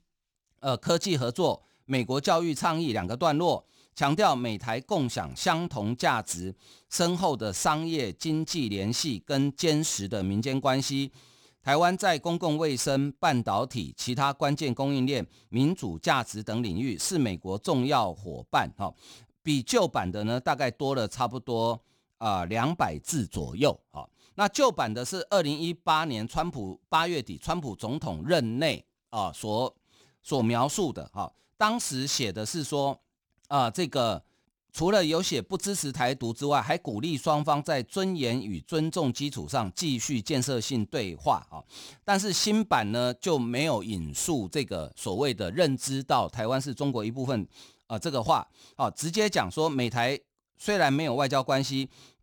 呃科技合作、美国教育倡议两个段落。强调美台共享相同价值、深厚的商业经济联系跟坚实的民间关系。台湾在公共卫生、半导体、其他关键供应链、民主价值等领域是美国重要伙伴。哈、哦，比旧版的呢，大概多了差不多啊两百字左右。哦、那旧版的是二零一八年川普八月底川普总统任内啊、呃、所所描述的。哈、哦，当时写的是说。啊、呃，这个除了有些不支持台独之外，还鼓励双方在尊严与尊重基础上继续建设性对话啊、哦。但是新版呢就没有引述这个所谓的“认知到台湾是中国一部分”啊、呃、这个话啊、哦，直接讲说美台虽然没有外交关系